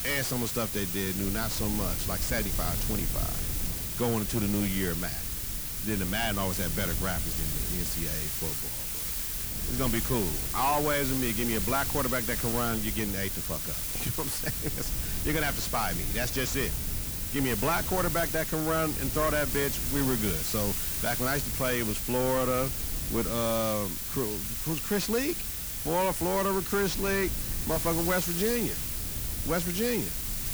and some of the stuff they did knew not so much, like 75, 25, going into the new year of Madden. Then the Madden always had better graphics than the NCAA football, but it's going to be cool. Always with me, give me a black quarterback that can run, you're getting eight the fuck up. You know what I'm saying? That's, you're going to have to spy me. That's just it. Give me a black quarterback that can run and throw that bitch, we were good. So back when I used to play, it was Florida with uh, Chris Leak. Florida with Chris Leak, motherfucking West Virginia. West Virginia.